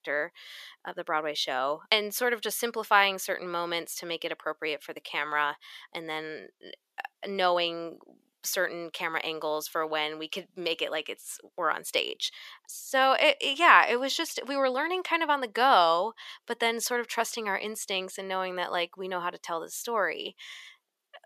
of the Broadway show, and sort of just simplifying certain moments to make it appropriate for the camera, and then knowing. Certain camera angles for when we could make it like it's we're on stage, so it, it, yeah, it was just we were learning kind of on the go, but then sort of trusting our instincts and knowing that like we know how to tell the story.